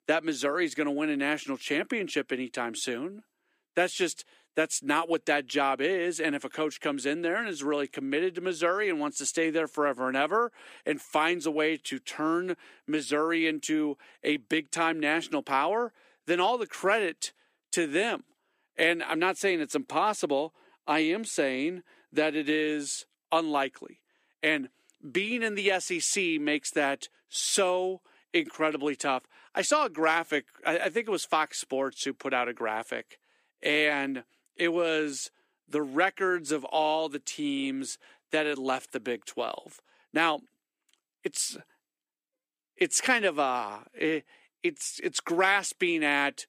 that Missouri is going to win a national championship anytime soon. That's just. That's not what that job is. And if a coach comes in there and is really committed to Missouri and wants to stay there forever and ever and finds a way to turn Missouri into a big time national power, then all the credit to them. And I'm not saying it's impossible. I am saying that it is unlikely. And being in the SEC makes that so incredibly tough. I saw a graphic, I think it was Fox Sports who put out a graphic. And it was the records of all the teams that had left the big 12 now it's it's kind of a it, it's it's grasping at